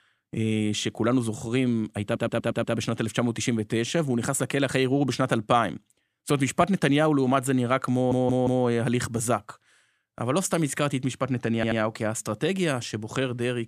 שכולנו זוכרים, הייתה בשנת 1999, והוא נכנס לכלא אחרי ערעור בשנת 2000. זאת אומרת, משפט נתניהו לעומת זה נראה כמו הליך בזק. אבל לא סתם הזכרתי את משפט נתניהו, כי האסטרטגיה שבוחר דרעי,